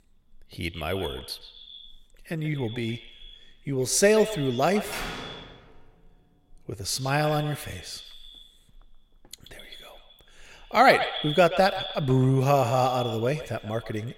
heed my words. And you will be. You will sail through life with a smile on your face. There you go. All right. We've got that brouhaha out of the way. That marketing